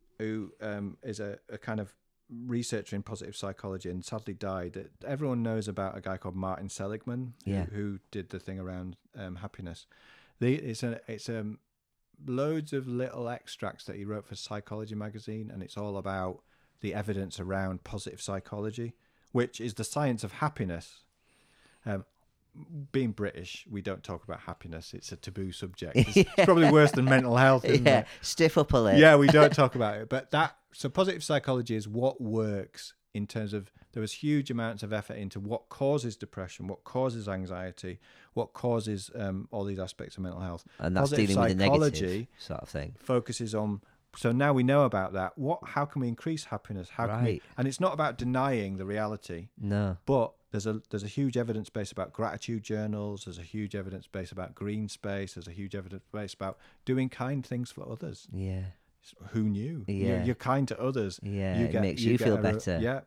who um, is a, a kind of researcher in positive psychology, and sadly died. That everyone knows about a guy called Martin Seligman, who, yeah. who did the thing around um, happiness. It's a, it's um a, loads of little extracts that he wrote for Psychology Magazine, and it's all about. The evidence around positive psychology which is the science of happiness um being british we don't talk about happiness it's a taboo subject yeah. it's probably worse than mental health isn't yeah it? stiff up a little yeah we don't talk about it but that so positive psychology is what works in terms of there was huge amounts of effort into what causes depression what causes anxiety what causes um, all these aspects of mental health and that's positive dealing psychology with the negative sort of thing focuses on so now we know about that. What? How can we increase happiness? How right. can we And it's not about denying the reality. No. But there's a there's a huge evidence base about gratitude journals. There's a huge evidence base about green space. There's a huge evidence base about doing kind things for others. Yeah. Who knew? Yeah. You know, you're kind to others. Yeah. You get, it makes you, sure you feel a, better. Yeah.